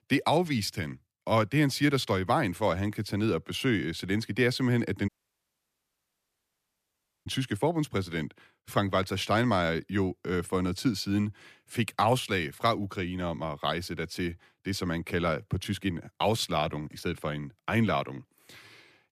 Det afviste han. Og det, han siger, der står i vejen for, at han kan tage ned og besøge Zelensky, det er simpelthen, at den tyske forbundspræsident, Frank-Walter Steinmeier, jo for noget tid siden fik afslag fra Ukraine om at rejse der til det, som man kalder på tysk en afslartung, i stedet for en einladung.